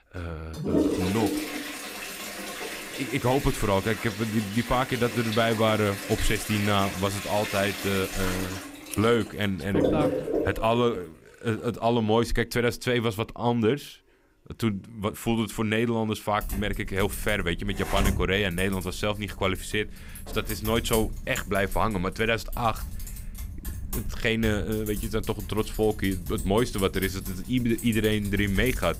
uh, uh, ...genokt. Ik, ik hoop het vooral. Kijk, ik heb, die, die paar keer dat we erbij waren... ...op 16 na... ...was het altijd uh, uh, leuk. En, en het, alle, het, het allermooiste. Kijk, 2002 was wat anders. Toen wat, voelde het voor Nederlanders vaak... ...merk ik heel ver, weet je... ...met Japan en Korea. Nederland was zelf niet gekwalificeerd. Dus dat is nooit zo echt blijven hangen. Maar 2008... ...hetgene, uh, weet je... ...het zijn toch een trots volk. Het, het mooiste wat er is, is... ...dat iedereen erin meegaat...